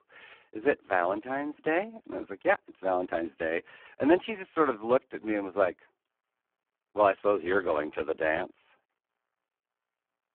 is it Valentine's Day? And I was like, Yeah, it's Valentine's Day. And then she just sort of looked at me and was like, Well, I suppose you're going to the dance,